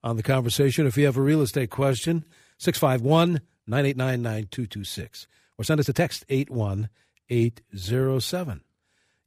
on the conversation if you have a real estate question. Six five one nine eight nine nine two two six or send us a text eight one eight zero seven